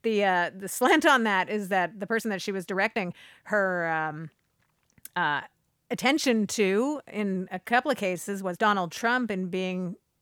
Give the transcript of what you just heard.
the uh the slant on that is that the person that she was directing her um uh, attention to in a couple of cases was donald trump in being